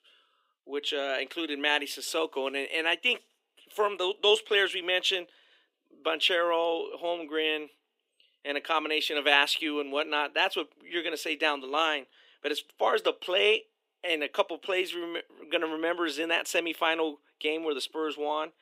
Which uh included Matty Sissoko. And and I think from the, those players we mentioned, Banchero, Holmgren, and a combination of Askew and whatnot, that's what you're going to say down the line. But as far as the play and a couple plays we are going to remember is in that semifinal game where the Spurs won.